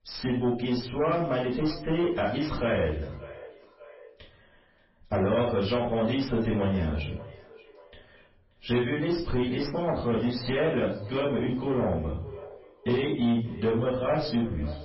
c'est pour qu'il soit manifesté à israël alors j'en rendis ce témoignage j'ai vu l'esprit descendre du ciel comme une colombe et il demeura sur lui.